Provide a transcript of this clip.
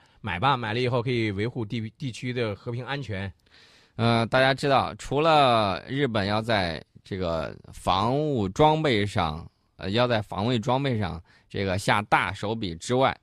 买吧，买了以后可以维护地地区的和平安全。呃，大家知道，除了日本要在。这个防务装备上，呃，要在防卫装备上这个下大手笔之外